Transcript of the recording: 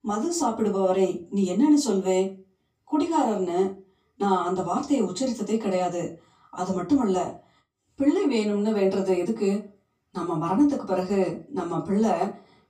மது சாப்பிடுபவரை நீ என்னன்னு சொல்வே குடிகாரர்னு நான் அந்த வார்த்தையை உச்சரித்ததே கிடையாது அது மட்டுமல்ல பிள்ளை வேணும்னு வேண்டது எதுக்கு நம்ம மரணத்துக்கு பிறகு நம்ம பிள்ளை